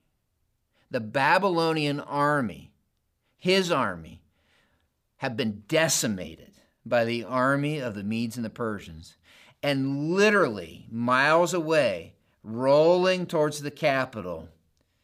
the Babylonian army his army have been decimated by the army of the medes and the persians and literally miles away rolling towards the capital